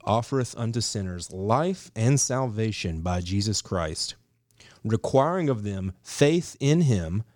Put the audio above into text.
offereth unto sinners life and salvation by Jesus Christ, requiring of them faith in him